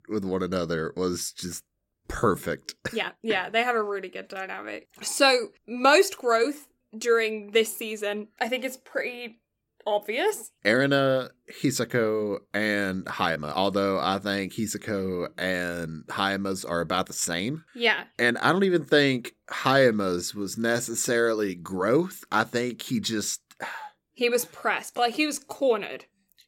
with one another was just perfect. yeah. Yeah, they have a really good dynamic. So, most growth during this season, I think it's pretty obvious arina hisako and hayama although i think hisako and hayama's are about the same yeah and i don't even think hayama's was necessarily growth i think he just he was pressed like he was cornered